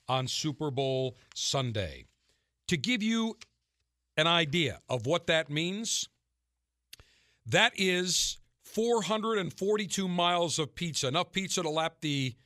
on Super Bowl Sunday. To give you an idea of what that means. That is 442 miles of pizza, enough pizza to lap the